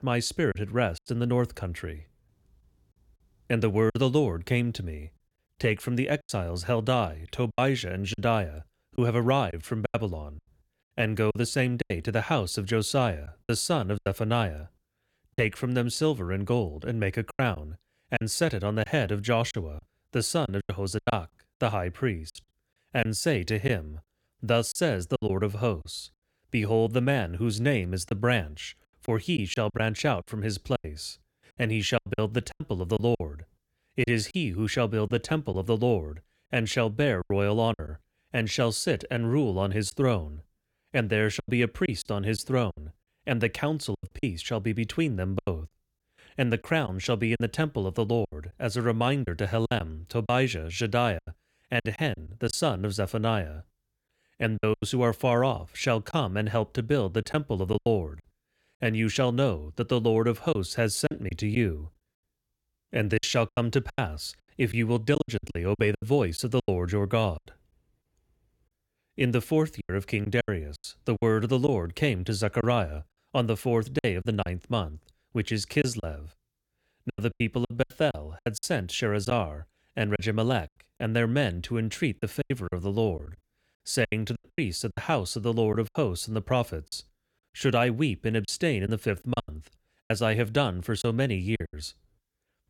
my spirit at rest in the north country. And the word of the Lord came to me, Take from the exiles Heldai, Tobijah, and Jediah, who have arrived from Babylon, and go the same day to the house of Josiah, the son of Zephaniah. Take from them silver and gold, and make a crown, and set it on the head of Joshua, the son of Jehozadak, the high priest, and say to him, Thus says the Lord of hosts, Behold the man whose name is the branch, for he shall branch out from his place, and he shall build the temple of the Lord. It is he who shall build the temple of the Lord, and shall bear royal honor, and shall sit and rule on his throne. And there shall be a priest on his throne, and the council of peace shall be between them both. And the crown shall be in the temple of the Lord, as a reminder to Helam, Tobijah, Jediah, and Hen, the son of Zephaniah. And those who are far off shall come and help to build the temple of the Lord, and you shall know that the Lord of hosts has sent me to you. And this shall come to pass if you will diligently obey the voice of the Lord your God. In the fourth year of King Darius, the word of the Lord came to Zechariah on the fourth day of the ninth month, which is Kislev. Now the people of Bethel had sent Sherezar and Regimelech. And their men to entreat the favor of the Lord, saying to the priests of the house of the Lord of hosts and the prophets, Should I weep and abstain in the fifth month, as I have done for so many years?